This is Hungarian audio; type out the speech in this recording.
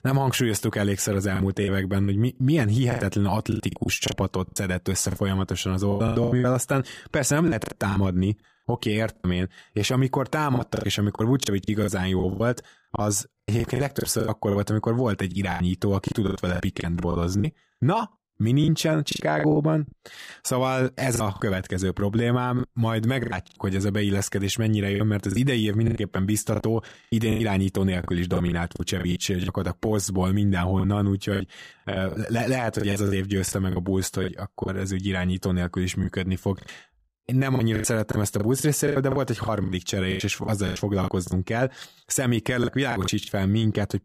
nem hangsúlyoztuk elégszer az elmúlt években, hogy milyen hihetetlen atletikus csapatot szedett össze folyamatosan az Orlandó, amivel aztán persze nem lehetett támadni, Oké, okay, értem én, és amikor támadtak, és amikor Vucevic igazán jó volt, az egyébként legtöbbször akkor volt, amikor volt egy irányító, aki tudott vele pikándrólozni. Na, mi nincsen a Szóval ez a következő problémám, majd meglátjuk, hogy ez a beilleszkedés mennyire jön, mert az idei év mindenképpen biztató, idén irányító nélkül is dominált Vucevic, gyakorlatilag poszból mindenhonnan, úgyhogy le- lehet, hogy ez az év győzte meg a búzt, hogy akkor ez úgy irányító nélkül is működni fog. Én nem annyira szeretem ezt a busz részéről, de volt egy harmadik cseré is, és azzal is foglalkoznunk kell. Személy, szóval kérlek, világosíts fel minket,